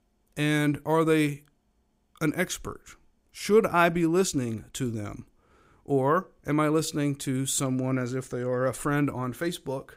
And are they an expert? Should I be listening to them? Or am I listening to someone as if they are a friend on Facebook